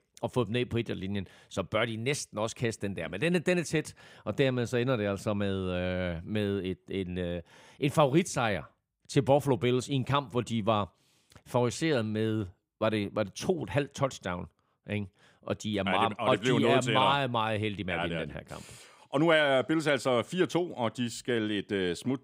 og fået dem ned på it- og linjen, så bør de næsten også kaste den der. Men den er, tæt, og dermed så ender det altså med, øh, med et, en, øh, et favoritsejr til Buffalo Bills i en kamp, hvor de var favoriseret med, var det, var det to et halvt touchdown? Ikke? Og de er meget heldige med ja, at vinde den her kamp Og nu er Bills altså 4-2 Og de skal et uh, smut